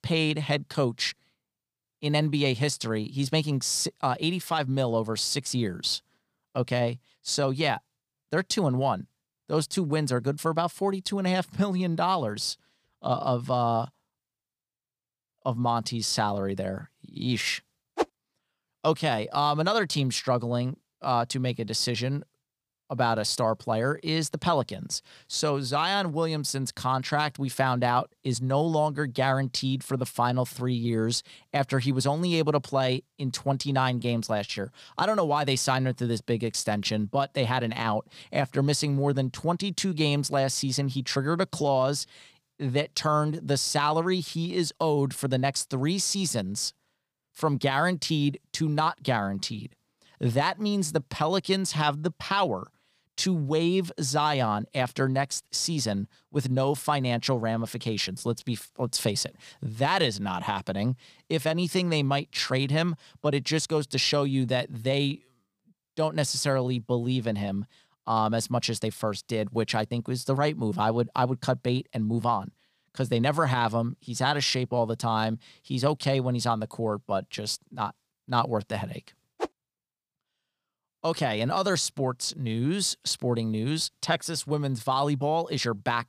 head coach in NBA history. He's making uh, eighty-five mil over six years. Okay, so yeah, they're two and one. Those two wins are good for about forty-two and a half million dollars of uh of Monty's salary there. Yeesh. Okay. Um. Another team struggling. Uh, to make a decision about a star player is the pelicans so zion williamson's contract we found out is no longer guaranteed for the final three years after he was only able to play in 29 games last year i don't know why they signed him to this big extension but they had an out after missing more than 22 games last season he triggered a clause that turned the salary he is owed for the next three seasons from guaranteed to not guaranteed that means the pelicans have the power to waive zion after next season with no financial ramifications let's be let's face it that is not happening if anything they might trade him but it just goes to show you that they don't necessarily believe in him um, as much as they first did which i think was the right move i would i would cut bait and move on because they never have him he's out of shape all the time he's okay when he's on the court but just not not worth the headache Okay, and other sports news, sporting news, Texas women's volleyball is your